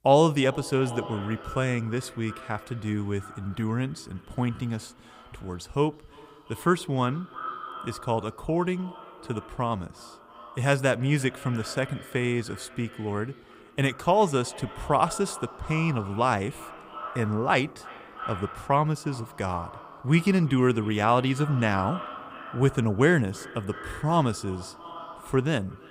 All of the episodes that we're replaying this week have to do with endurance and pointing us towards hope. The first one is called According to the Promise. It has that music from the second phase of Speak Lord, and it calls us to process the pain of life in light of the promises of God. We can endure the realities of now with an awareness of the promises for then